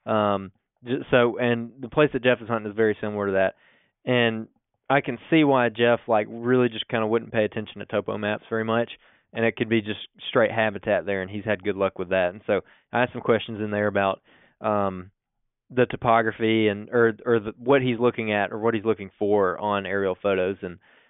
Um, so, and the place that Jeff is hunting is very similar to that, and I can see why Jeff like really just kind of wouldn't pay attention to topo maps very much. And it could be just straight habitat there, and he's had good luck with that. And so I had some questions in there about um, the topography and or or the, what he's looking at or what he's looking for on aerial photos. And